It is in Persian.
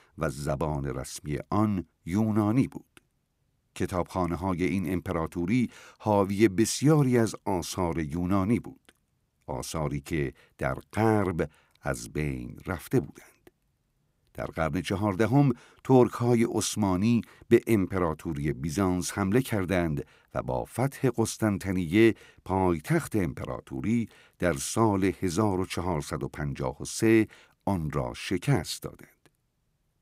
و زبان رسمی آن یونانی بود. کتابخانه های این امپراتوری حاوی بسیاری از آثار یونانی بود آثاری که در قرب از بین رفته بودند در قرن چهاردهم ترک های عثمانی به امپراتوری بیزانس حمله کردند و با فتح قسطنطنیه پایتخت امپراتوری در سال 1453 آن را شکست دادند.